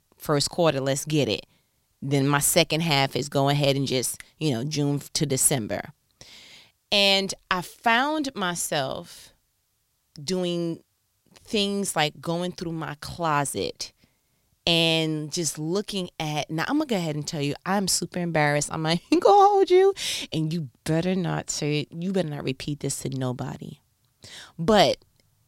first quarter, let's get it. Then my second half is go ahead and just, you know, June to December. And I found myself doing things like going through my closet and just looking at now I'm gonna go ahead and tell you I'm super embarrassed. I'm like go hold you and you better not say you better not repeat this to nobody. But